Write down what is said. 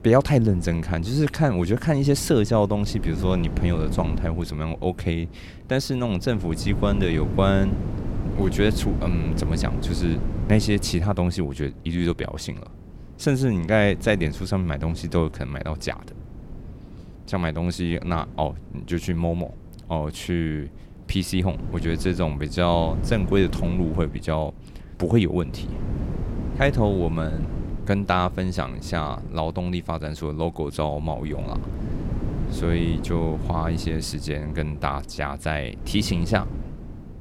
不要太认真看，就是看我觉得看一些社交的东西，比如说你朋友的状态或怎么样 OK。但是那种政府机关的有关，我觉得除嗯，怎么讲，就是那些其他东西，我觉得一律都不要信了。甚至你應在在脸书上面买东西都有可能买到假的，像买东西那哦，你就去某某哦，去 PC h o m e 我觉得这种比较正规的通路会比较不会有问题。开头我们跟大家分享一下劳动力发展所的 logo 遭冒用了，所以就花一些时间跟大家再提醒一下